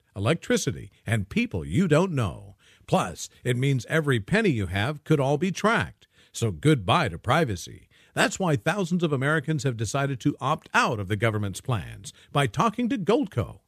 electricity and people you don't know plus it means every penny you have could all be tracked so goodbye to privacy that's why thousands of americans have decided to opt out of the government's plans by talking to goldco